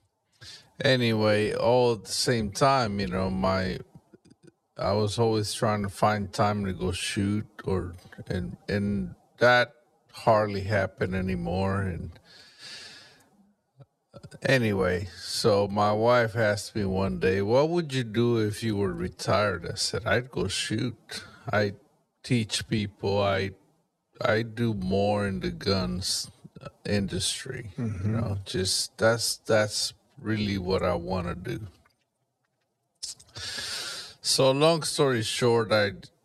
Anyway, all at the same time, you know, my I was always trying to find time to go shoot or and and that hardly happened anymore and anyway, so my wife asked me one day, "What would you do if you were retired?" I said, "I'd go shoot. I teach people. I I do more in the guns industry, mm-hmm. you know? Just that's that's really what I want to do." So, long story short, I,